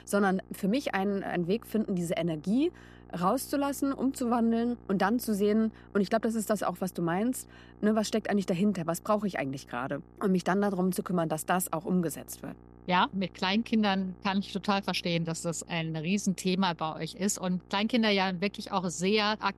sondern für mich einen, einen Weg finden, diese Energie, rauszulassen, umzuwandeln und dann zu sehen, und ich glaube, das ist das auch, was du meinst, ne, was steckt eigentlich dahinter, was brauche ich eigentlich gerade? Und mich dann darum zu kümmern, dass das auch umgesetzt wird. Ja, mit Kleinkindern kann ich total verstehen, dass das ein Riesenthema bei euch ist. Und Kleinkinder ja wirklich auch sehr